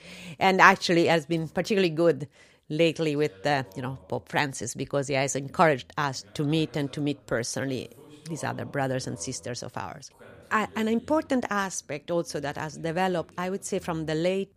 and actually has been particularly good lately with, uh, you know, Pope Francis because he has encouraged us to meet and to meet personally these other brothers and sisters of ours. An important aspect also that has developed, I would say, from the late 80s